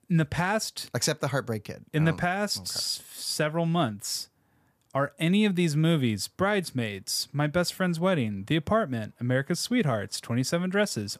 in the past except the Heartbreak kid in the past okay. s- several months, are any of these movies, Bridesmaids, My Best Friend's Wedding, The Apartment, America's Sweethearts, 27 Dresses,